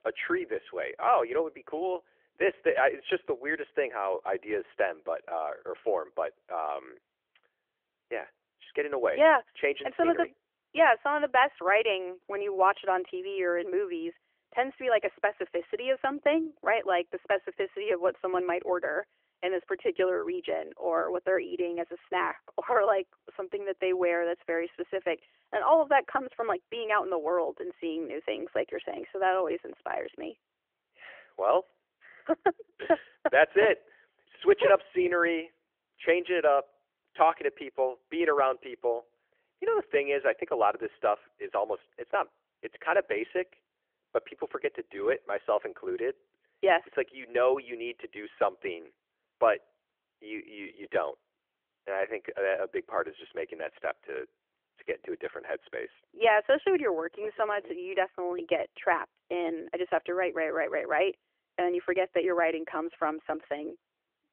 a tree this way. Oh, you know what would be cool? This. The, I, it's just the weirdest thing how ideas stem, but uh, or form. But um, yeah, just getting away. Yeah, Changing and scenery. Some the Yeah, some of the best writing when you watch it on TV or in movies tends to be like a specificity of something, right? Like the specificity of what someone might order. In this particular region, or what they're eating as a snack, or like something that they wear that's very specific. And all of that comes from like being out in the world and seeing new things, like you're saying. So that always inspires me. Well, that's it. Switching up scenery, changing it up, talking to people, being around people. You know, the thing is, I think a lot of this stuff is almost, it's not, it's kind of basic, but people forget to do it, myself included. Yes. It's like you know, you need to do something. But you, you you don't, and I think a, a big part is just making that step to to get to a different headspace. Yeah, especially when you're working so much, you definitely get trapped in. I just have to write, write, write, write, write, and you forget that your writing comes from something